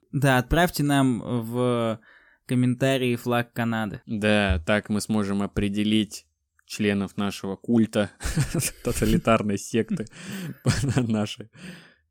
Да, отправьте нам в комментарии флаг Канады. Да, так мы сможем определить членов нашего культа тоталитарной секты